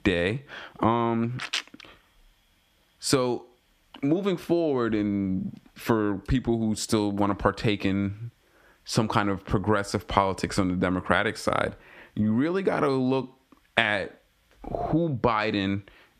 Um, so, moving forward in for people who still want to partake in some kind of progressive politics on the democratic side you really got to look at who Biden